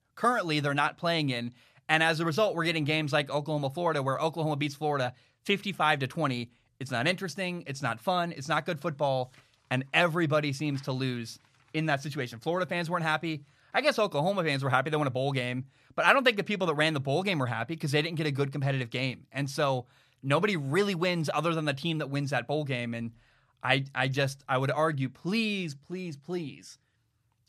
currently they're not playing in. And as a result, we're getting games like Oklahoma Florida, where Oklahoma beats Florida 55 to 20. It's not interesting. It's not fun. It's not good football and everybody seems to lose in that situation florida fans weren't happy i guess oklahoma fans were happy they won a bowl game but i don't think the people that ran the bowl game were happy because they didn't get a good competitive game and so nobody really wins other than the team that wins that bowl game and I, I just i would argue please please please